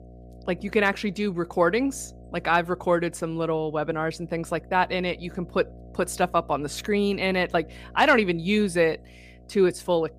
like you can actually do recordings like i've recorded some little webinars and things like that in it you can put put stuff up on the screen in it like i don't even use it to its full